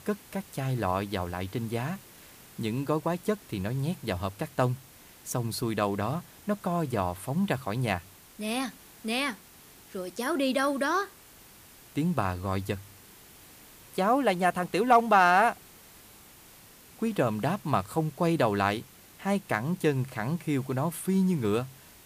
cất các chai lọ vào lại trên giá. Những gói quá chất thì nó nhét vào hộp cắt tông. Xong xuôi đầu đó, nó co giò phóng ra khỏi nhà. Nè, nè, rồi cháu đi đâu đó Tiếng bà gọi giật Cháu là nhà thằng Tiểu Long bà Quý rờm đáp mà không quay đầu lại Hai cẳng chân khẳng khiêu của nó phi như ngựa